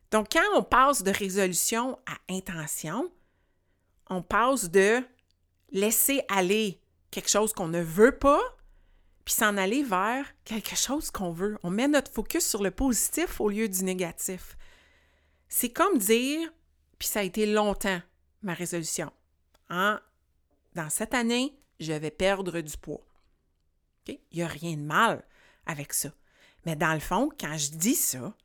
Donc, quand on passe de résolution à intention, on passe de laisser aller. Quelque chose qu'on ne veut pas, puis s'en aller vers quelque chose qu'on veut. On met notre focus sur le positif au lieu du négatif. C'est comme dire, puis ça a été longtemps, ma résolution. Hein? Dans cette année, je vais perdre du poids. Okay? Il n'y a rien de mal avec ça. Mais dans le fond, quand je dis ça,